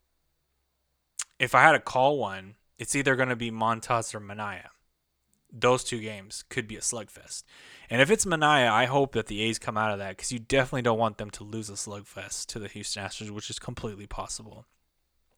If I had to call one, it's either going to be Montas or Mania. Those two games could be a slugfest. And if it's Mania, I hope that the A's come out of that because you definitely don't want them to lose a slugfest to the Houston Astros, which is completely possible.